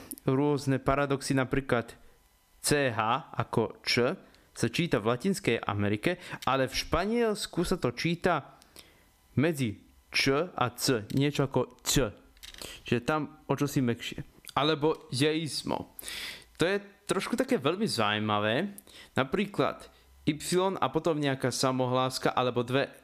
rôzne paradoxy. Napríklad ch ako č sa číta v Latinskej Amerike, ale v Španielsku sa to číta medzi č a c. Niečo ako c. Čiže tam očosi mekšie. Alebo jaismo. To je trošku také veľmi zaujímavé. Napríklad Y a potom nejaká samohláska alebo dve